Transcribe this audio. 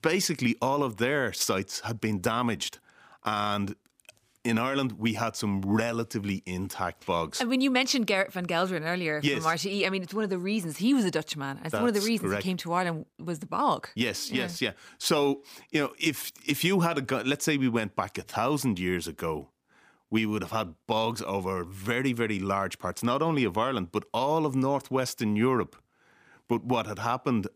basically all of their sites had been damaged, and in Ireland we had some relatively intact bogs. I and mean, when you mentioned Gerrit van Gelderen earlier yes. from RTE. I mean, it's one of the reasons he was a Dutchman. It's that's one of the reasons correct. he came to Ireland was the bog. Yes, yeah. yes, yeah. So you know, if if you had a let's say we went back a thousand years ago we would have had bogs over very very large parts not only of ireland but all of northwestern europe but what had happened